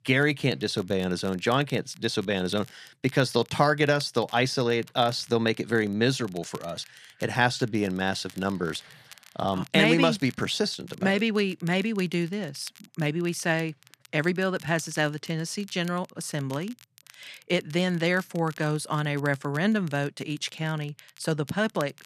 gary can't disobey on his own john can't disobey on his own because they'll target us they'll isolate us they'll make it very miserable for us it has to be in massive numbers um, maybe, and we must be persistent. About maybe it. we maybe we do this maybe we say. Every bill that passes out of the Tennessee General Assembly, it then therefore goes on a referendum vote to each county, so the public